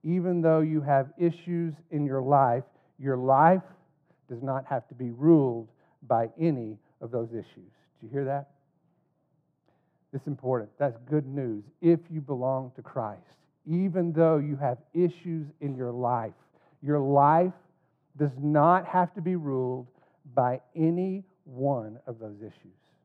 even though you have issues in your life your life does not have to be ruled by any of those issues do you hear that this is important that's good news if you belong to Christ even though you have issues in your life your life does not have to be ruled by any one of those issues.